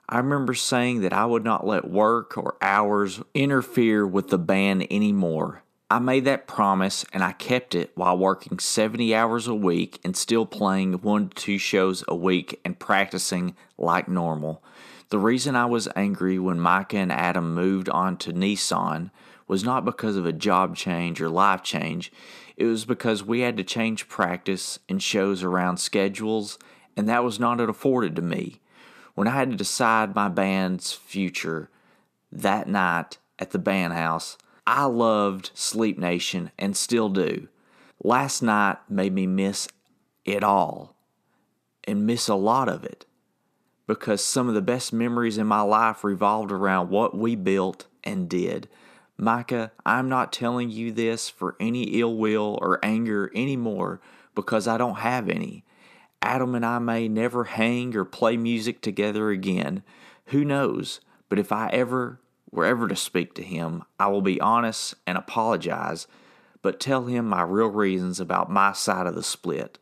I remember saying that I would not let work or hours interfere with the band anymore. I made that promise and I kept it while working 70 hours a week and still playing one to two shows a week and practicing like normal. The reason I was angry when Micah and Adam moved on to Nissan was not because of a job change or life change, it was because we had to change practice and shows around schedules, and that was not afforded to me. When I had to decide my band's future that night at the band house, I loved Sleep Nation and still do. Last night made me miss it all and miss a lot of it because some of the best memories in my life revolved around what we built and did. Micah, I'm not telling you this for any ill will or anger anymore because I don't have any. Adam and I may never hang or play music together again. Who knows? But if I ever. Wherever to speak to him, I will be honest and apologize, but tell him my real reasons about my side of the split.